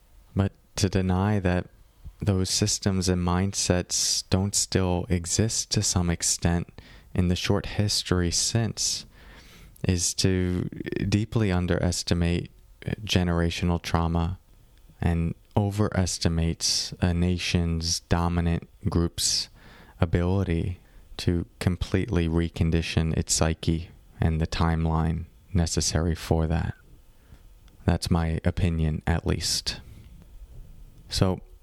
but to deny that those systems and mindsets don't still exist to some extent in the short history since is to deeply underestimate Generational trauma and overestimates a nation's dominant group's ability to completely recondition its psyche and the timeline necessary for that. That's my opinion, at least. So,